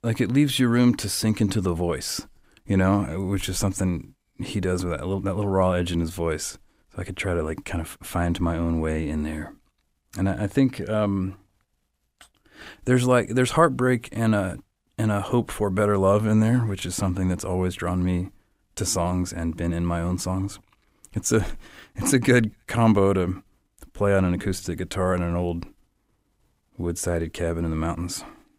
like it leaves your room to sink into the voice, you know, which is something he does with that little, that little raw edge in his voice so i could try to like kind of find my own way in there and i think um there's like there's heartbreak and a and a hope for better love in there which is something that's always drawn me to songs and been in my own songs it's a it's a good combo to play on an acoustic guitar in an old wood sided cabin in the mountains.